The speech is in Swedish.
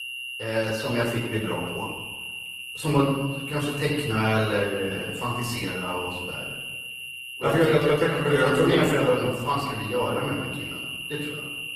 eh, som jag fick bli bra på. Som att kanske teckna eller eh, fantisera och sådär. Jag, ja, jag, jag, jag tänkte på det... Jag, jag, jag mina föräldrar undrar, vad fan ska vi göra med den här killen? Det tror jag.